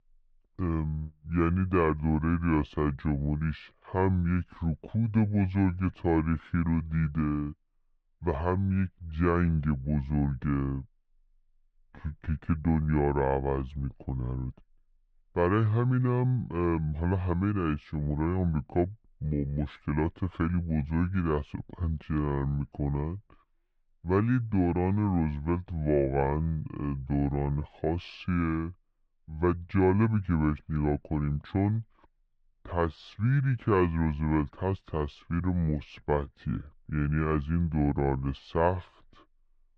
یعنی در دوره ریاست جمهوریش هم یک رکود بزرگ تاریخی رو دیده و هم یک جنگ بزرگ که دنیا رو عوض میکنه رو دیده برای همین هم حالا همه رئیس جمهورهای آمریکا مشکلات خیلی بزرگی دست و می میکنن ولی دوران روزولت واقعا دوران خاصیه و جالبه که بهش نگاه کنیم چون تصویری که از روزولت هست تصویر مثبتیه یعنی از این دوران سخت